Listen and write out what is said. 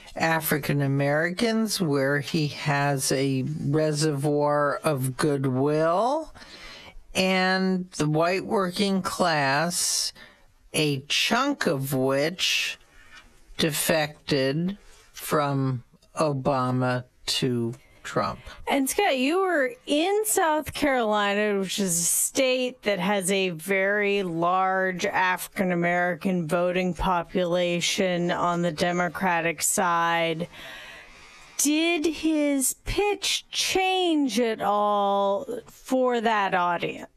African Americans, where he has a reservoir of goodwill, and the white working class, a chunk of which defected from Obama to Trump. And Scott, you were in South Carolina, which is a state that has a very large African American voting population on the Democratic side. Did his pitch change at all for that